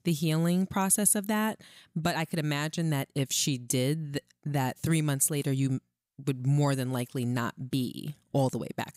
the healing process of that, but I could imagine that if she did, that three months later, you would more than likely not be all the way back